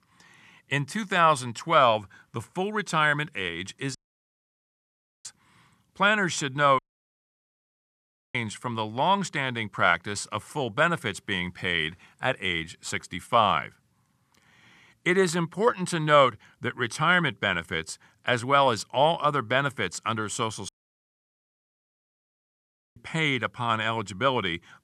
In 2012, the full retirement age is Planners should note change from the long-standing practice of full benefits being paid at age 65. It is important to note that retirement benefits, as well as all other benefits under Social automatically paid upon eligibility